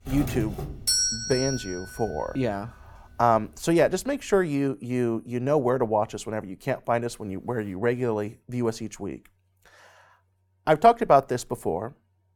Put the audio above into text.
youtube bans you for yeah um, so yeah just make sure you you you know where to watch us whenever you can't find us when you where you regularly view us each week i've talked about this before